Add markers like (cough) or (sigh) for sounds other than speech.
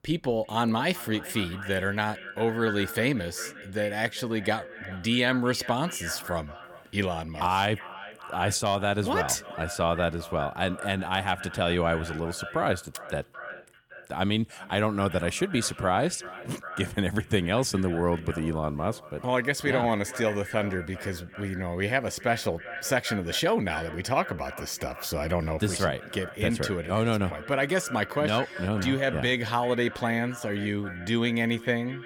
people on my free feed that are not overly famous that actually got DM responses from Elon Musk. I I saw that as what? well. I saw that as well, and and I have to tell you, I was a little surprised at that. I mean, I don't know that I should be surprised, (laughs) given everything else in the world with Elon Musk, but Well I guess we yeah. don't want to steal the thunder because we you know we have a special section of the show now that we talk about this stuff. So I don't know if That's we should right. get into right. it at oh, this no, point. No. But I guess my question no, no, no. Do you have yeah. big holiday plans? Are you doing anything?